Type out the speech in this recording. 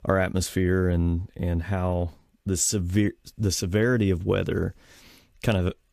our atmosphere and and how the severe the severity of weather kind of